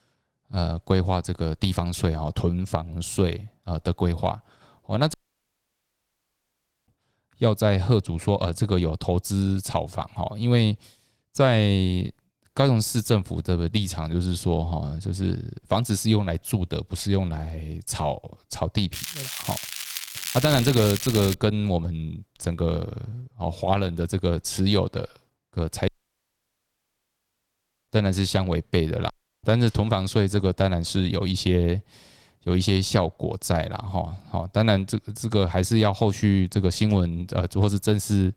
呃规划这个地方税啊囤房税啊的规划。哦，那这要在贺主说呃这个有投资炒房哈，因为在。高雄市政府的立场就是说，哈，就是房子是用来住的，不是用来炒炒地皮的啦。哈。啊，当然，这个这个跟我们整个哦华人的这个持有的个财当然是相违背的啦。但是同房税这个当然是有一些有一些效果在啦。哈。好，当然这個、这个还是要后续这个新闻呃，或是正式